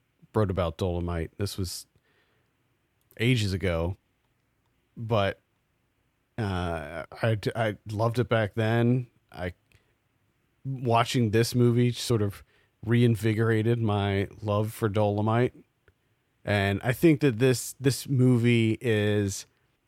wrote about Dolomite. This was ages ago, but uh i i loved it back then i watching this movie sort of reinvigorated my love for dolomite and i think that this this movie is